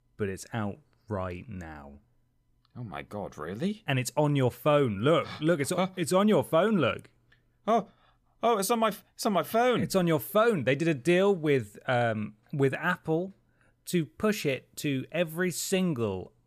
But it's out right now. Oh my god, really? And it's on your phone. Look, look, it's it's on your phone, look. Oh oh it's on my it's on my phone it's on your phone they did a deal with um, with apple to push it to every single